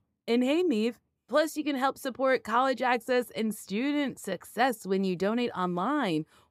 and Hey Meve. Plus, you can help support college access and student success when you donate online